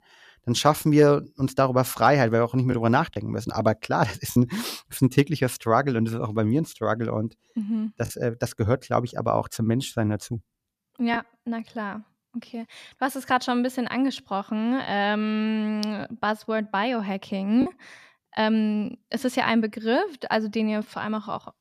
dann schaffen wir uns darüber Freiheit, weil wir auch nicht mehr darüber nachdenken müssen. Aber klar, das ist ein, das ist ein täglicher Struggle und das ist auch bei mir ein Struggle. Und mhm. das, äh, das gehört, glaube ich, aber auch zum Menschsein dazu. Ja, na klar. Okay, du hast es gerade schon ein bisschen angesprochen. Ähm, Buzzword Biohacking. Ähm, es ist ja ein Begriff, also den ihr vor allem auch auf,